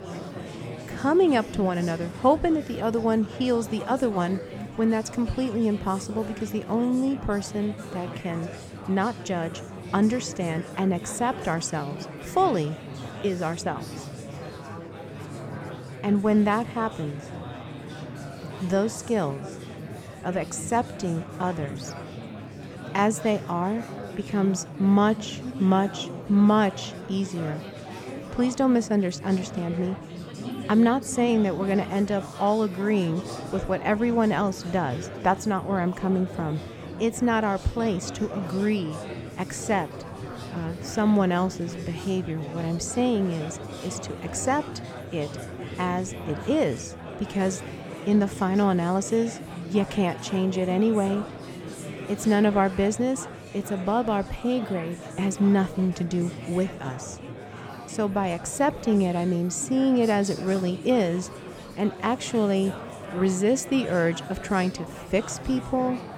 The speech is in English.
coming up to one another, hoping that the other one heals the other one when that's completely impossible, because the only person that can not judge, understand, and accept ourselves fully is ourselves and when that happens those skills of accepting others as they are becomes much much much easier please don't misunderstand me. i'm not saying that we're going to end up all agreeing with what everyone else does that's not where i'm coming from it's not our place to agree accept uh, someone else's behavior what i'm saying is is to accept it as it is because in the final analysis you can't change it anyway it's none of our business it's above our pay grade it has nothing to do with us so by accepting it i mean seeing it as it really is and actually resist the urge of trying to fix people